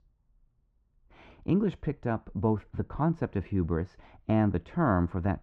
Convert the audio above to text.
English picked up both the concept of hubris and the term for that